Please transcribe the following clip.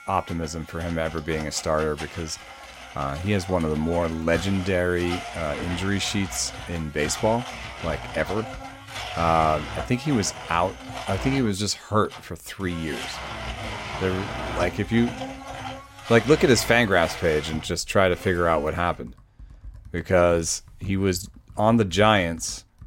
optimism for him ever being a starter because. Uh, he has one of the more legendary uh, injury sheets in baseball, like ever. Uh, I think he was out. I think he was just hurt for three years. There, like if you, like look at his Fangraphs page and just try to figure out what happened, because he was on the Giants,